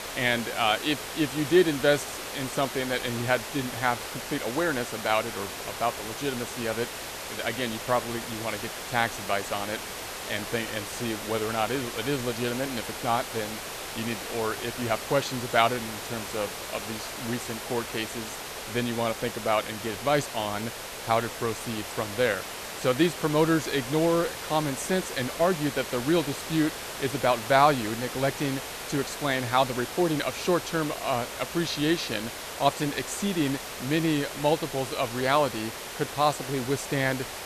And uh, if if you did invest in something that and you had didn't have complete awareness about it or about the legitimacy of it, again, you probably you want to get tax advice on it and think and see whether or not it is, it is legitimate. And if it's not, then you need, or, if you have questions about it in terms of, of these recent court cases, then you want to think about and get advice on how to proceed from there. So, these promoters ignore common sense and argue that the real dispute is about value, neglecting to explain how the reporting of short term uh, appreciation, often exceeding many multiples of reality, could possibly withstand